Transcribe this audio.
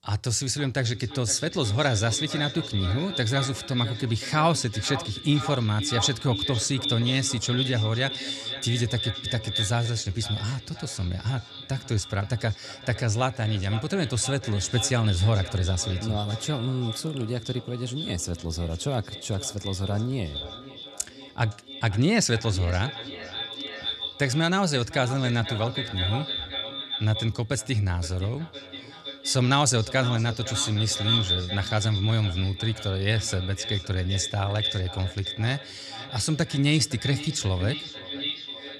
a to si vysvetlím tak, že keď to svetlo z hora zasvietí na tú knihu, tak zrazu v tom ako keby chaose tých všetkých informácií a všetkého, kto si, kto nie si, čo ľudia hovoria, ti vidie takéto také zázračné písmo. A ah, toto som ja, a ah, tak to je správne, taká, taká, zlatá niť. A my potrebujeme je to svetlo špeciálne z hora, ktoré zasvietí. No ale čo, um, sú ľudia, ktorí povedia, že nie je svetlo z hora. Čo ak, čo, ak svetlo z hora nie je? Ak, ak, nie je svetlo z hora, tak sme ja naozaj odkázali len na tú veľkú knihu, na ten kopec tých názorov, som naozaj odkázaný na to, čo si myslím, že nachádzam v mojom vnútri, ktoré je sebecké, ktoré je nestále, ktoré je konfliktné. A som taký neistý, krehký človek,